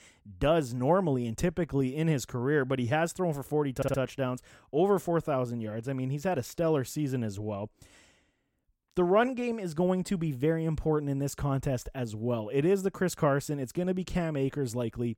does normally and typically in his career. But he has thrown for 40 touchdowns, over 4,000 yards. I mean, he's had a stellar season as well. The run game is going to be very important in this contest as well. It is the Chris Carson, it's going to be Cam Akers likely.